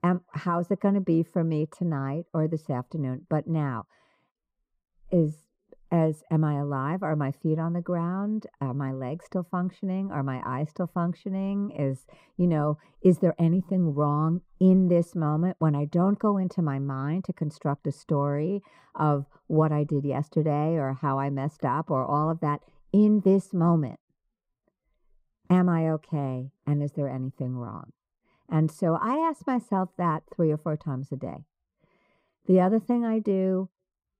am, how's it going to be for me tonight or this afternoon, but now. Is as am i alive are my feet on the ground are my legs still functioning are my eyes still functioning is you know is there anything wrong in this moment when i don't go into my mind to construct a story of what i did yesterday or how i messed up or all of that in this moment am i okay and is there anything wrong and so i ask myself that three or four times a day the other thing i do